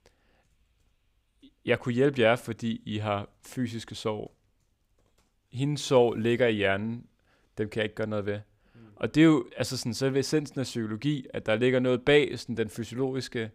jeg kunne hjælpe jer, fordi I har fysiske sår. Hendes sorg ligger i hjernen, dem kan jeg ikke gøre noget ved. Og det er jo altså sådan så er essensen af psykologi, at der ligger noget bag sådan den, fysiologiske,